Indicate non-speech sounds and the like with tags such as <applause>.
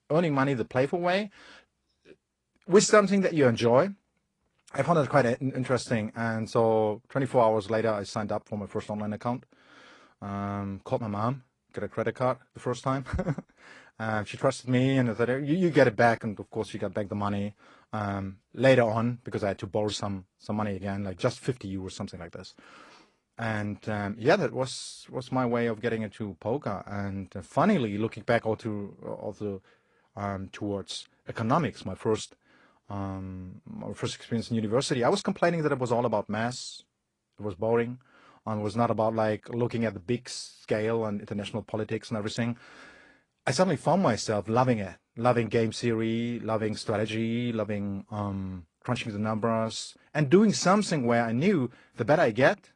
earning money the playful way. With something that you enjoy, I found it quite interesting. And so, 24 hours later, I signed up for my first online account. Um, called my mom, got a credit card the first time. <laughs> um, she trusted me, and I said, you, "You get it back." And of course, she got back the money um, later on because I had to borrow some some money again, like just 50 euros, something like this. And um, yeah, that was was my way of getting into poker. And uh, funnily, looking back, all to all the um, towards economics, my first um my first experience in university i was complaining that it was all about mass, it was boring and it was not about like looking at the big scale and international politics and everything i suddenly found myself loving it loving game theory loving strategy loving um crunching the numbers and doing something where i knew the better i get